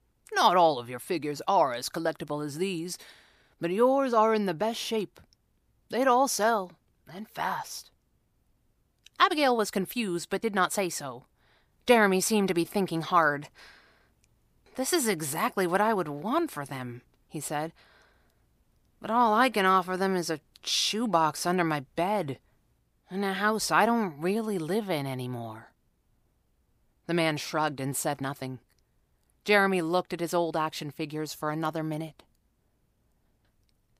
Not all of your figures are as collectible as these, but yours are in the best shape. They'd all sell, and fast. Abigail was confused but did not say so. Jeremy seemed to be thinking hard. This is exactly what I would want for them, he said. But all I can offer them is a shoebox under my bed, and a house I don't really live in anymore. The man shrugged and said nothing. Jeremy looked at his old action figures for another minute.